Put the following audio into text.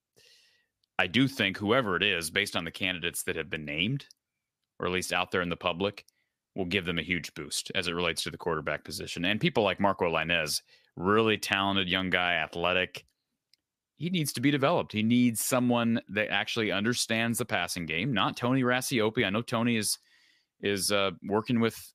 I do think whoever it is, based on the candidates that have been named, or at least out there in the public, will give them a huge boost as it relates to the quarterback position. And people like Marco Linez, really talented young guy, athletic. He needs to be developed. He needs someone that actually understands the passing game. Not Tony Rassiope. I know Tony is. Is uh, working with